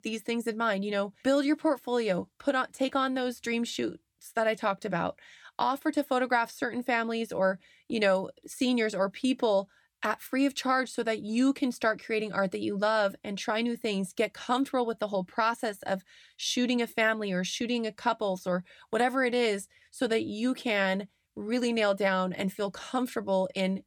these things in mind you know build your portfolio put on, take on those dream shoots that I talked about offer to photograph certain families or you know seniors or people at free of charge so that you can start creating art that you love and try new things get comfortable with the whole process of shooting a family or shooting a couples or whatever it is so that you can really nail down and feel comfortable in